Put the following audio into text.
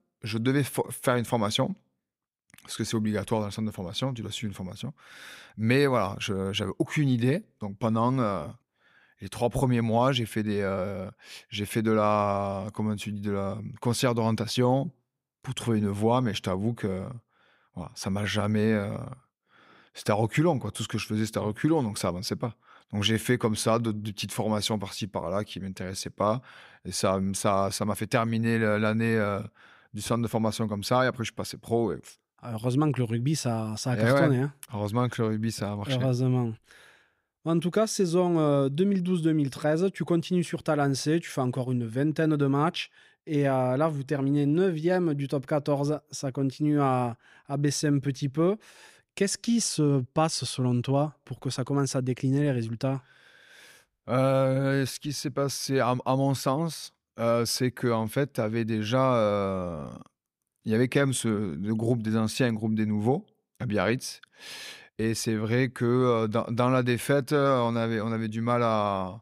je devais fo- faire une formation. Parce que c'est obligatoire dans le centre de formation, tu dois suivre une formation. Mais voilà, je, j'avais aucune idée. Donc pendant euh, les trois premiers mois, j'ai fait, des, euh, j'ai fait de la, comment tu dit, de la concert d'orientation pour trouver une voie. Mais je t'avoue que voilà, ça m'a jamais. Euh, c'était un reculon, quoi. Tout ce que je faisais, c'était à reculons, donc ça n'avançait pas. Donc j'ai fait comme ça de, de petites formations par-ci, par-là, qui ne m'intéressaient pas. Et ça, ça, ça m'a fait terminer l'année euh, du centre de formation comme ça. Et après, je suis passé pro et. Pff. Heureusement que le rugby, ça, ça a et cartonné. Ouais. Hein. Heureusement que le rugby, ça a marché. Heureusement. En tout cas, saison 2012-2013, tu continues sur ta lancée. Tu fais encore une vingtaine de matchs. Et là, vous terminez 9e du top 14. Ça continue à, à baisser un petit peu. Qu'est-ce qui se passe, selon toi, pour que ça commence à décliner les résultats euh, Ce qui s'est passé, à, à mon sens, euh, c'est qu'en en fait, tu avais déjà. Euh... Il y avait quand même ce, le groupe des anciens et le groupe des nouveaux à Biarritz. Et c'est vrai que euh, dans, dans la défaite, euh, on, avait, on avait du mal à...